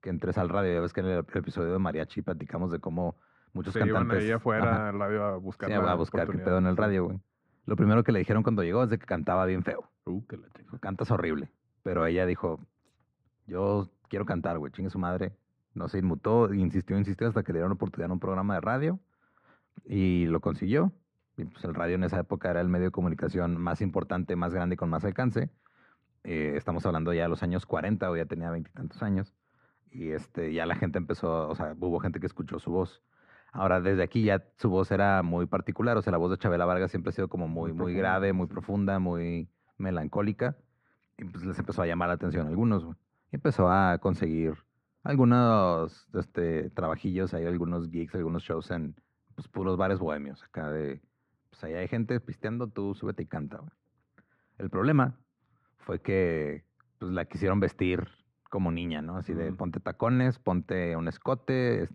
que entres al radio. Ya ves que en el episodio de Mariachi platicamos de cómo muchos sí, cantantes. Bueno, pues, ella fuera a fuera al radio a buscar. Sí, la a buscar que pedo en el sí. radio, güey. Lo primero que le dijeron cuando llegó es de que cantaba bien feo. ¡Uh, qué la Cantas chingas. horrible. Pero ella dijo, yo quiero cantar, güey. Chingue su madre. No se inmutó, insistió, insistió hasta que le dieron la oportunidad en un programa de radio y lo consiguió. Y pues el radio en esa época era el medio de comunicación más importante, más grande y con más alcance. Eh, estamos hablando ya de los años 40, o ya tenía veintitantos años. Y este ya la gente empezó, o sea, hubo gente que escuchó su voz. Ahora, desde aquí ya su voz era muy particular. O sea, la voz de Chabela Vargas siempre ha sido como muy muy, muy grave, muy sí. profunda, muy melancólica. Y pues les empezó a llamar la atención a algunos. Wey. Y empezó a conseguir algunos este, trabajillos, hay algunos geeks, algunos shows en pues, puros bares bohemios acá de. Pues ahí hay gente pisteando, tú súbete y canta. Wey. El problema fue que pues, la quisieron vestir como niña, ¿no? Así uh-huh. de ponte tacones, ponte un escote,